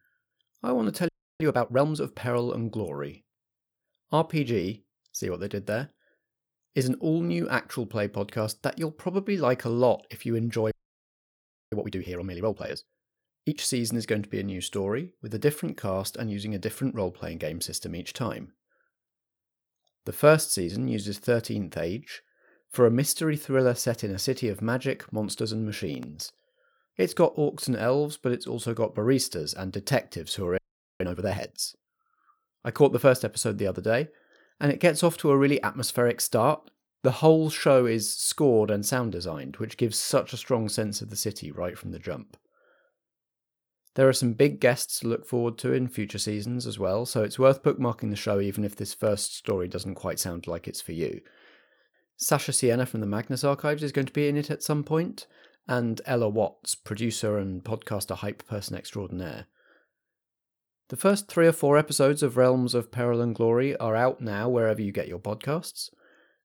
I want to tell you about Realms of Peril and Glory RPG. See what they did there? Is an all-new actual play podcast that you'll probably like a lot if you enjoy what we do here on Merely Role Players. Each season is going to be a new story with a different cast and using a different role-playing game system each time. The first season uses Thirteenth Age for a mystery thriller set in a city of magic, monsters, and machines. It's got orcs and elves, but it's also got baristas and detectives who are in over their heads. I caught the first episode the other day, and it gets off to a really atmospheric start. The whole show is scored and sound-designed, which gives such a strong sense of the city right from the jump. There are some big guests to look forward to in future seasons as well, so it's worth bookmarking the show, even if this first story doesn't quite sound like it's for you. Sasha Sienna from the Magnus Archives is going to be in it at some point, and Ella Watts, producer and podcaster, hype person extraordinaire. The first three or four episodes of Realms of Peril and Glory are out now, wherever you get your podcasts,